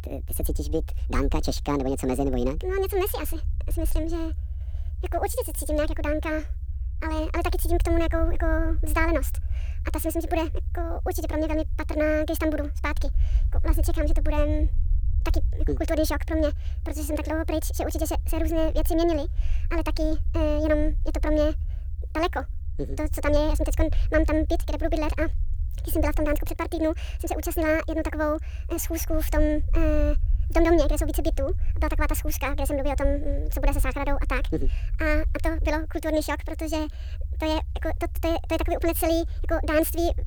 Ty se cítíš být dánka, češka, nebo něco mezi, nebo jinak? No něco mezi asi, si myslím, že... Jako určitě se cítím nějak jako dánka, ale, ale taky cítím k tomu nějakou jako vzdálenost. A ta si myslím, že bude jako určitě pro mě velmi patrná, když tam budu zpátky. Jako vlastně čekám, že to budem, Taky jako hmm. kulturní šok pro mě, protože jsem tak dlouho pryč, že určitě že se různé věci měnily, ale taky e, jenom je to pro mě daleko. Hmm. To, co tam je, já jsem teď, kon, mám tam byt, kde budu bydlet a když jsem byla v tom Dánsku před pár týdnů, jsem se účastnila jednu takovou e, schůzku v tom e, domě kde jsou více bytů. Byla taková ta schůzka, kde se mluví o tom, co bude se Sáhradou a tak. Mm-hmm. A, a to bylo kulturní šok, protože to je, jako to, to, je, to je takový úplně celý jako dánství,